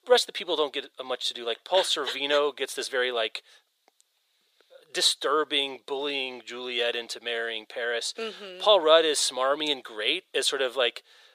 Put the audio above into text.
rest of the people don't get much to do like paul servino gets this very like disturbing bullying juliet into marrying paris mm-hmm. paul rudd is smarmy and great as sort of like